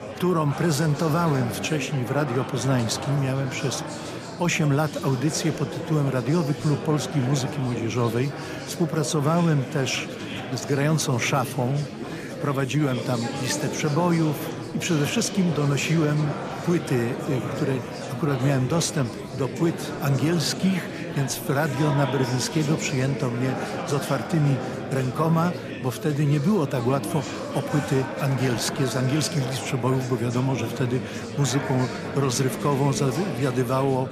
którą prezentowałem wcześniej w Radio Poznańskim, miałem przez 8 lat audycję pod tytułem Radiowy Klub Polskiej Muzyki Młodzieżowej. Współpracowałem też z grającą szafą, prowadziłem tam listę przebojów i przede wszystkim donosiłem płyty, które akurat miałem dostęp do płyt angielskich, więc w Radio na Berwińskiego przyjęto mnie z otwartymi rękoma, bo wtedy nie było tak łatwo o płyty angielskie z angielskich list przebojów, bo wiadomo, że wtedy muzyką rozrywkową zawiadywało,